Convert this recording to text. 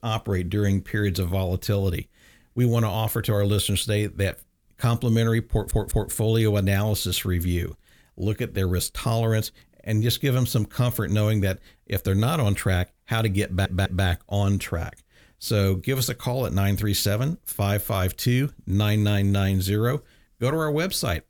operate during periods of volatility. We want to offer to our listeners today that complimentary portfolio analysis review, look at their risk tolerance, and just give them some comfort knowing that if they're not on track, how to get back on track. So, give us a call at 937 552 9990. Go to our website,